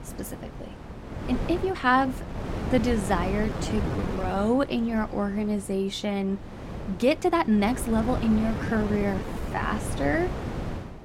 specifically. And if you have the desire to grow in your organization, get to that next level in your career faster,